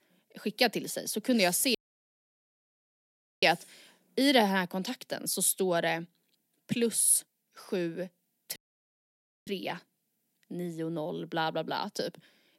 skickad till sig, så kunde jag se att i den här kontakten så står det plus sju tre 9-0, bla bla bla typ.